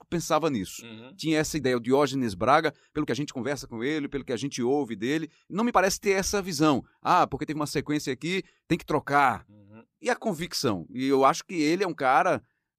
pensava nisso uhum. tinha essa ideia o Diógenes Braga pelo que a gente conversa com ele pelo que a gente ouve dele não me parece ter essa visão ah porque teve uma sequência aqui tem que trocar uhum. e a convicção e eu acho que ele é um cara